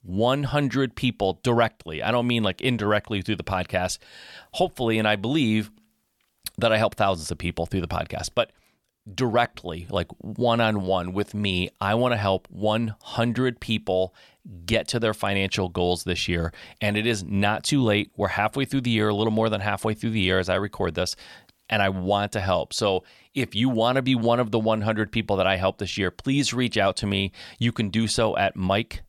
100 people directly. I don't mean like indirectly through the podcast. Hopefully, and I believe that I help thousands of people through the podcast, but directly like one on one with me I want to help 100 people get to their financial goals this year and it is not too late we're halfway through the year a little more than halfway through the year as i record this and i want to help so if you want to be one of the 100 people that i help this year please reach out to me you can do so at mike